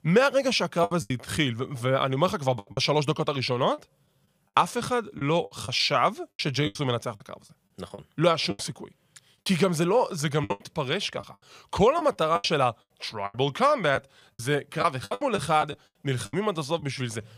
מהרגע שהקרב הזה התחיל, ו- ואני אומר לך כבר ב- בשלוש דקות הראשונות, אף אחד לא חשב שג'יי יוסף מנצח את הקרב הזה. נכון. לא היה שום סיכוי. כי גם זה לא, זה גם לא התפרש ככה. כל המטרה של ה tribal combat זה קרב אחד מול אחד, נלחמים עד הסוף בשביל זה.